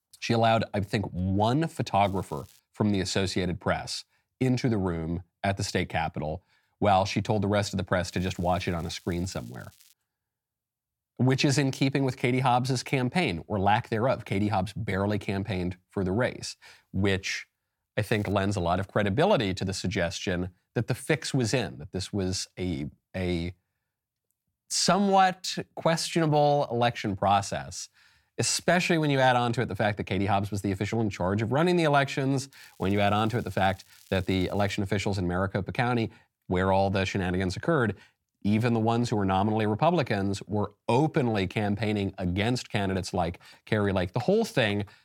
She allowed, I think, one photographer from the Associated Press into the room at the state capitol while she told the rest of the press to just watch it on a screen somewhere which is in keeping with Katie Hobbs's campaign or lack thereof. Katie Hobbs barely campaigned for the race, which I think lends a lot of credibility to the suggestion that the fix was in, that this was a a somewhat questionable election process, especially when you add onto it the fact that Katie Hobbs was the official in charge of running the elections, when you add onto it the fact that the election officials in Maricopa County where all the shenanigans occurred. Even the ones who were nominally Republicans were openly campaigning against candidates like Kerry Lake. The whole thing